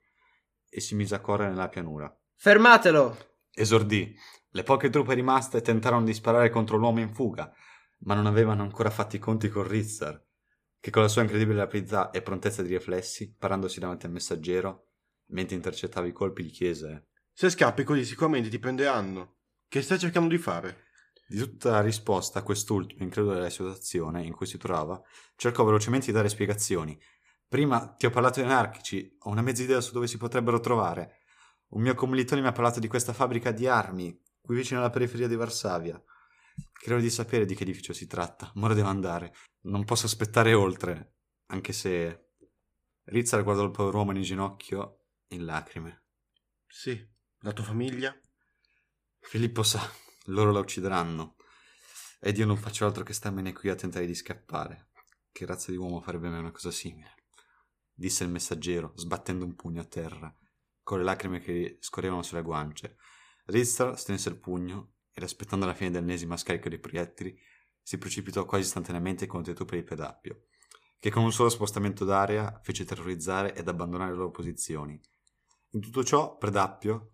e si mise a correre nella pianura. Fermatelo! Esordì. Le poche truppe rimaste tentarono di sparare contro l'uomo in fuga, ma non avevano ancora fatto i conti con Rizzar, che con la sua incredibile rapidità e prontezza di riflessi, parandosi davanti al Messaggero, mentre intercettava i colpi, gli chiese: eh. Se scappi così sicuramente dipenderanno. Che stai cercando di fare? Di tutta la risposta a quest'ultima incredibile la situazione in cui si trovava, cercò velocemente di dare spiegazioni. Prima ti ho parlato di anarchici, ho una mezza idea su dove si potrebbero trovare. Un mio comilitone mi ha parlato di questa fabbrica di armi, qui vicino alla periferia di Varsavia. Credo di sapere di che edificio si tratta, Ma ora devo andare. Non posso aspettare oltre, anche se... Rizzar guardò il povero uomo in ginocchio, in lacrime. Sì, la tua famiglia? Filippo sa... «Loro la uccideranno, ed io non faccio altro che starmene qui a tentare di scappare. Che razza di uomo farebbe a me una cosa simile?» disse il messaggero, sbattendo un pugno a terra, con le lacrime che scorrevano sulle guance. Rizzo stense il pugno, ed aspettando la fine dell'ennesima scarica dei proiettili, si precipitò quasi istantaneamente contro i truppi di pedappio, che con un solo spostamento d'aria fece terrorizzare ed abbandonare le loro posizioni, in tutto ciò, Predappio,